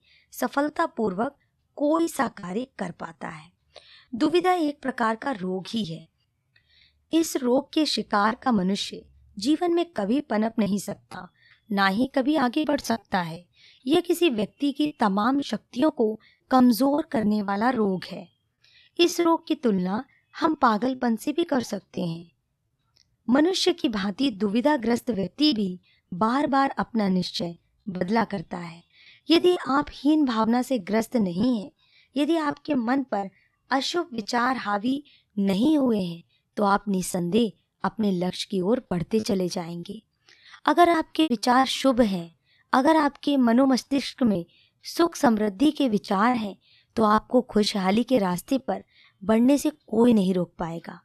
सफलता पूर्वक कोई सा कार्य कर पाता है दुविधा एक प्रकार का रोग ही है इस रोग के शिकार का मनुष्य जीवन में कभी पनप नहीं सकता ना ही कभी आगे बढ़ सकता है यह किसी व्यक्ति की तमाम शक्तियों को कमजोर करने वाला रोग है इस रोग की तुलना हम पागलपन से भी कर सकते हैं मनुष्य की भांति दुविधा ग्रस्त व्यक्ति भी बार बार अपना निश्चय बदला करता है यदि आप हीन भावना से ग्रस्त नहीं हैं, यदि आपके मन पर अशुभ विचार हावी नहीं हुए हैं तो आप निसंदेह अपने लक्ष्य की ओर बढ़ते चले जाएंगे अगर आपके विचार शुभ हैं अगर आपके मनोमस्तिष्क में सुख समृद्धि के विचार हैं तो आपको खुशहाली के रास्ते पर बढ़ने से कोई नहीं रोक पाएगा